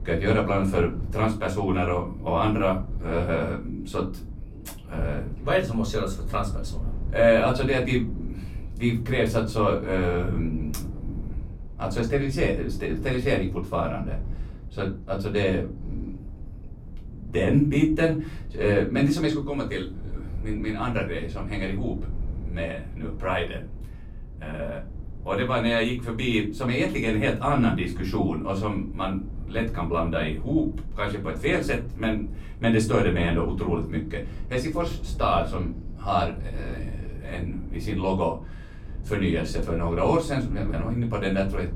att göra, bland annat för transpersoner och andra. Så att, Vad är det som måste göras för transpersoner? Alltså det att så. De, de krävs... Alltså, Alltså steriliser- sterilisering fortfarande. Så, alltså det, den biten. Men det som jag skulle komma till, min, min andra grej, som hänger ihop med nu Priden. Och det var när jag gick förbi, som är egentligen en helt annan diskussion, och som man lätt kan blanda ihop, kanske på ett fel sätt, men, men det störde mig ändå otroligt mycket. Helsingfors stad, som har en i sin logo, sig för några år sedan, som jag var inne på den där, tror jag,